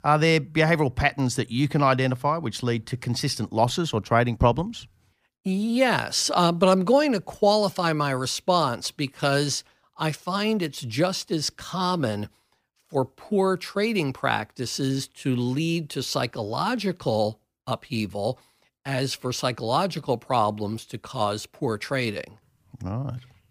are there behavioural patterns that you can identify which lead to consistent losses or trading problems? Yes, uh, but I'm going to qualify my response because I find it's just as common for poor trading practices to lead to psychological upheaval as for psychological problems to cause poor trading. All right.